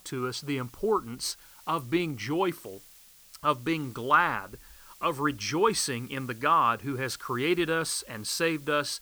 to us the importance of being joyful, of being glad, of rejoicing in the God who has created us and saved us